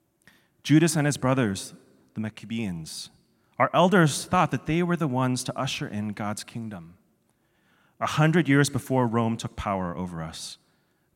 Judas and his brothers, the Maccabeans. Our elders thought that they were the ones to usher in God's kingdom. A hundred years before Rome took power over us,